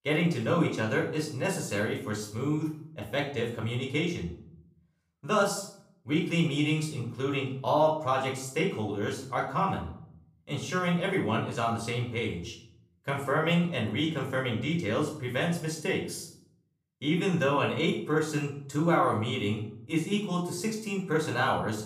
Getting to know each other is necessary for smooth, effective communication. Thus, weekly meetings including all project stakeholders are common, ensuring everyone is on the same page. Confirming and reconfirming details prevents mistakes. Even though an eight person, two hour meeting is equal to 16 person hours,